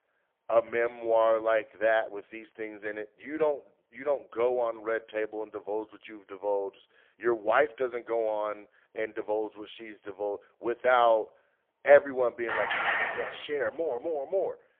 a memoir like that with these things in it you don't you don't go on red table and divulge what you've divulged your wife doesn't go on and divulge what she's divulged without everyone being like yes yes share more more more